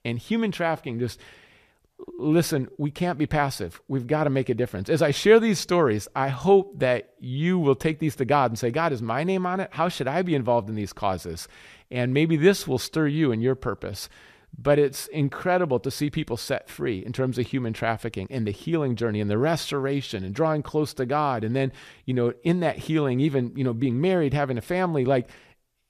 And human trafficking, just listen, we can't be passive. We've got to make a difference. As I share these stories, I hope that you will take these to God and say, God, is my name on it? How should I be involved in these causes? And maybe this will stir you and your purpose. But it's incredible to see people set free in terms of human trafficking and the healing journey and the restoration and drawing close to God. And then, you know, in that healing, even, you know, being married, having a family like